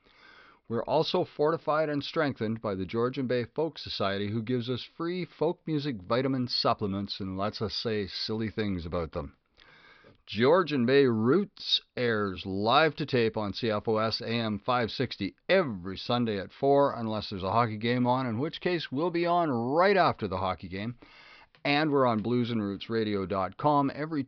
We're also fortified and strengthened by the Georgian Bay Folk Society, who gives us free folk music vitamin supplements and lets us say silly things about them. George and Bay Roots airs live to tape on CFOS AM 560 every Sunday at four, unless there's a hockey game on, in which case we'll be on right after the hockey game. And we're on BluesandRootsRadio.com every